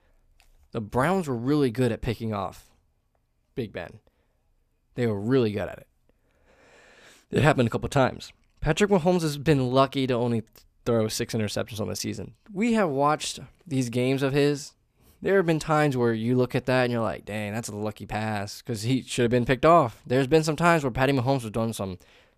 The Browns were really good at picking off. Big Ben, they were really good at it. It happened a couple of times. Patrick Mahomes has been lucky to only throw six interceptions on the season. We have watched these games of his. There have been times where you look at that and you're like, "Dang, that's a lucky pass," because he should have been picked off. There's been some times where Patty Mahomes has done some